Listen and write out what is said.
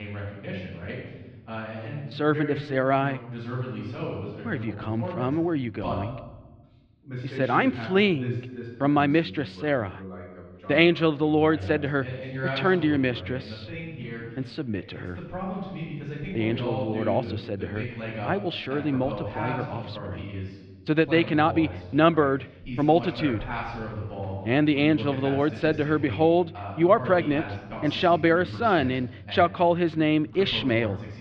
servant of Sarai. Where have you come from? Where are you going? She said, I'm fleeing from my mistress Sarai. The angel of the Lord said to her, Return to your mistress and submit to her. The angel of the Lord also said to her, I will surely multiply your offspring so that they cannot be numbered for multitude. And the angel of the Lord said to her, Behold, you are pregnant and shall bear a son and shall call his name Ishmael